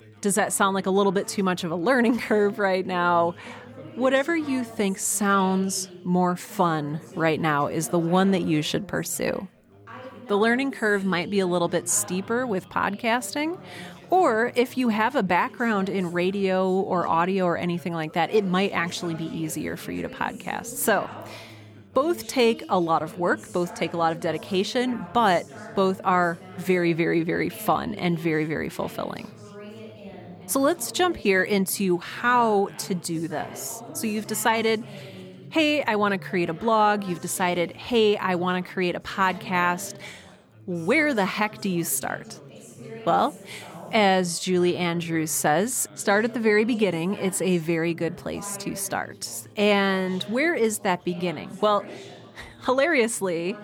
Does that sound like a little bit too much of a learning curve right now? Whatever you think sounds more fun right now is the one that you should pursue. The learning curve might be a little bit steeper with podcasting, or if you have a background in radio or audio or anything like that, it might actually be easier for you to podcast. So both take a lot of work, both take a lot of dedication, but both are very, very, very fun and very, very fulfilling. So let's jump here into how to do this. So, you've decided, hey, I want to create a blog. You've decided, hey, I want to create a podcast. Where the heck do you start? Well, as Julie Andrews says, start at the very beginning. It's a very good place to start. And where is that beginning? Well, hilariously,